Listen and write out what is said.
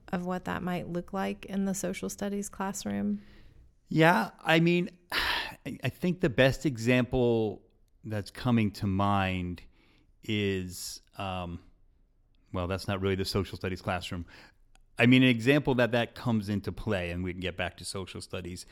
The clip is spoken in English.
of what that might look like in the social studies classroom? Yeah, I mean I think the best example that's coming to mind is um, well that 's not really the social studies classroom. I mean an example that that comes into play and we can get back to social studies.